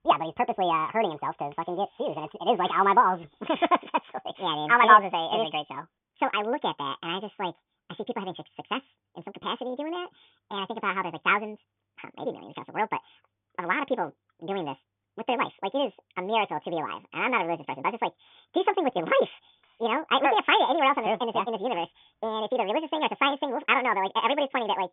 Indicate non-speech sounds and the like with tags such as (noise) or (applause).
but... Yeah, but he's purposely uh hurting himself to fucking get views, and it's it is like ow my balls, (laughs) essentially. Yeah, dude, ow my it balls is, is a is, it is a great show. So I look at that, and I just like I see people having success in some capacity doing that. And I think about how there's like thousands, maybe millions across the world, but of a lot of people doing this with their life. Like it is a miracle to be alive. And I'm not a religious person, but I'm just like, do something with your life. You know, I we or, can't find it anywhere else on this, in this yeah. in this universe. And it's either a religious thing or it's a science thing. Wolf, I don't know, but like everybody's pointing that like.